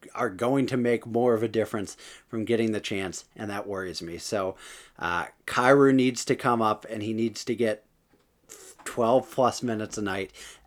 are going to make more of a difference from getting the chance and that worries me so uh, kairo needs to come up and he needs to get 12 plus minutes a night